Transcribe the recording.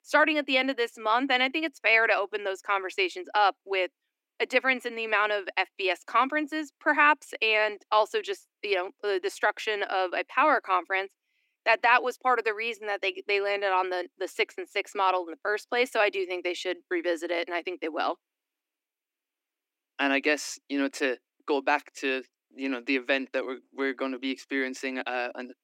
starting at the end of this month. And I think it's fair to open those conversations up with a difference in the amount of fbs conferences perhaps and also just you know the destruction of a power conference that that was part of the reason that they they landed on the the six and six model in the first place so i do think they should revisit it and i think they will and i guess you know to go back to you know the event that we're, we're going to be experiencing uh an